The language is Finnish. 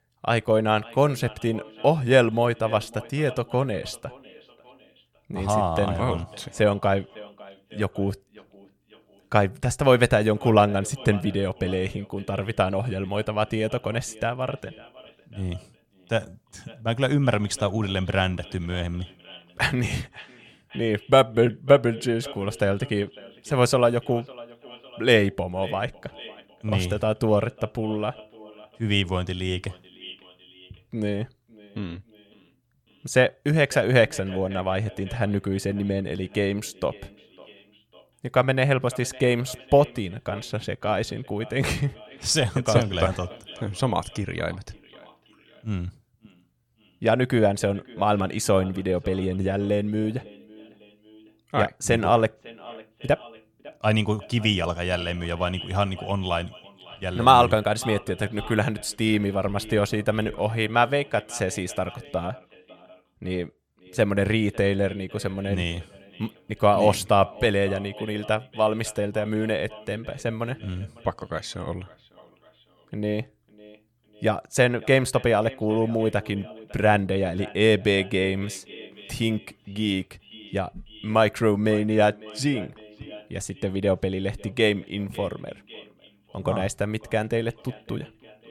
aikoinaan konseptin ohjelmoitavasta tietokoneesta. Niin Ahaa, sitten on, se on kai joku. Kai tästä voi vetää jonkun langan sitten videopeleihin, kun tarvitaan ohjelmoitava tietokone sitä varten. Niin. Tämä, mä kyllä ymmärrän, miksi tää on uudelleen brändätty myöhemmin. niin. Niin. Bubble kuulostaa Se voisi olla joku leipomo vaikka. Ostetaan niin. Ostetaan tuoretta pullaa. Hyvinvointiliike. Niin. Hmm. Se 99 vuonna vaihdettiin tähän nykyiseen nimeen, eli GameStop, joka menee helposti GameSpotin kanssa sekaisin kuitenkin. Se on, johdppä- se on kyllä ihan totta. Samat <top-> kirjaimet. Mm. Ja nykyään se on maailman isoin Videopelien jälleenmyyjä Ai, Ja sen niin... alle Mitä? Ai niin kuin jälleenmyyjä vai niin kuin, ihan niin kuin online jälleenmyyjä? No mä alkoin kai miettiä Että kyllähän nyt Steam varmasti on siitä mennyt ohi Mä veikkaan että se siis tarkoittaa Niin semmoinen Retailer niin kuin Niin kuin niin, niin. ostaa pelejä Niin kuin niiltä valmistajilta ja myy ne eteenpäin Semmonen mm. Pakko kai se olla Niin ja sen GameStopin alle kuuluu muitakin brändejä, eli EB Games, ThinkGeek Geek ja Micromania Jing. Ja sitten videopelilehti Game Informer. Onko Aa. näistä mitkään teille tuttuja?